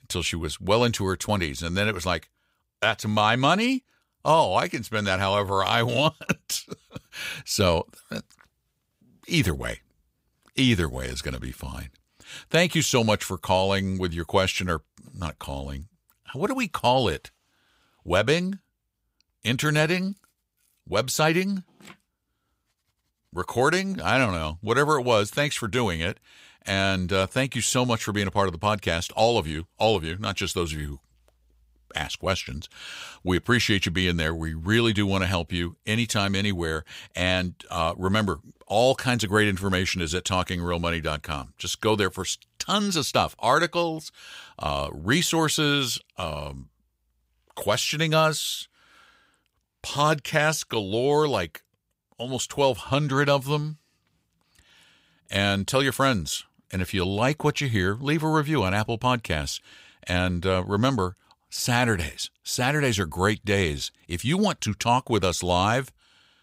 until she was well into her 20s. And then it was like, that's my money? Oh, I can spend that however I want. so either way, either way is going to be fine. Thank you so much for calling with your question or not calling. What do we call it? Webbing? Interneting? Websiting? Recording? I don't know. Whatever it was, thanks for doing it. And, uh, thank you so much for being a part of the podcast. All of you, all of you, not just those of you who ask questions. We appreciate you being there. We really do want to help you anytime, anywhere. And, uh, remember all kinds of great information is at talkingrealmoney.com. Just go there for tons of stuff, articles, uh, resources, um, questioning us, podcast galore, like, almost 1200 of them. And tell your friends, and if you like what you hear, leave a review on Apple Podcasts. And uh, remember, Saturdays. Saturdays are great days. If you want to talk with us live,